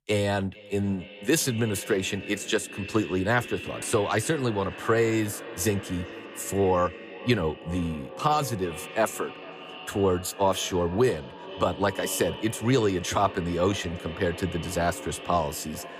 And in this administration, it's just completely an afterthought. So I certainly want to praise Zinke for, you know, the positive effort. Towards offshore wind. But like I said, it's really a drop in the ocean compared to the disastrous policies